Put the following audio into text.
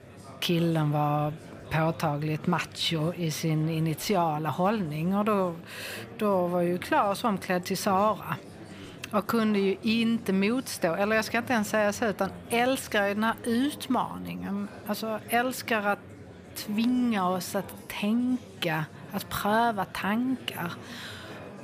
killen var påtagligt macho i sin initiala hållning. Och då, då var jag ju klar omklädd till Sara. Och kunde ju inte motstå, eller jag ska inte ens säga så, utan älskar ju den här utmaningen. Alltså älskar att tvinga oss att tänka, att pröva tankar.